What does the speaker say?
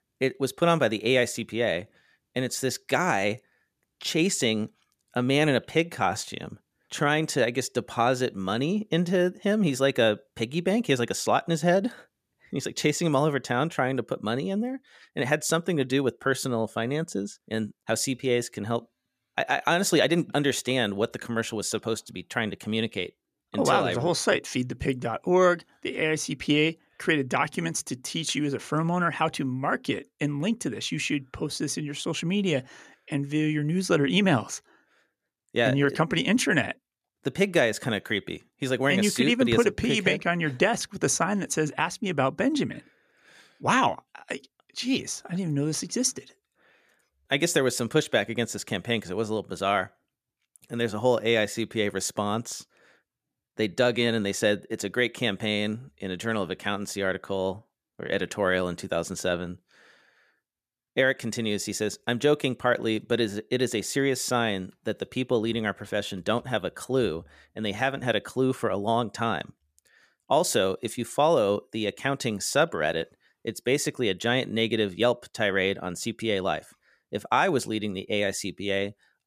It was put on by the AICPA, and it's this guy chasing a man in a pig costume, trying to I guess deposit money into him. He's like a piggy bank. He has like a slot in his head. And he's like chasing him all over town, trying to put money in there. And it had something to do with personal finances and how CPAs can help. I, I honestly I didn't understand what the commercial was supposed to be trying to communicate. Oh, wow. There's I, a whole site, feedthepig.org. The AICPA created documents to teach you as a firm owner how to market and link to this. You should post this in your social media and view your newsletter emails Yeah, and your it, company internet. The pig guy is kind of creepy. He's like wearing and a And you suit, could even put a, a piggy bank on your desk with a sign that says, Ask me about Benjamin. Wow. Jeez, I, I didn't even know this existed. I guess there was some pushback against this campaign because it was a little bizarre. And there's a whole AICPA response they dug in and they said it's a great campaign in a journal of accountancy article or editorial in 2007 eric continues he says i'm joking partly but it is a serious sign that the people leading our profession don't have a clue and they haven't had a clue for a long time also if you follow the accounting subreddit it's basically a giant negative yelp tirade on cpa life if i was leading the aicpa